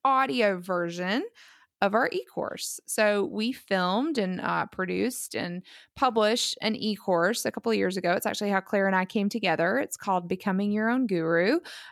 audio version of our e-course so we filmed and uh, produced and published an e-course a couple of years ago it's actually how claire and i came together it's called becoming your own guru uh,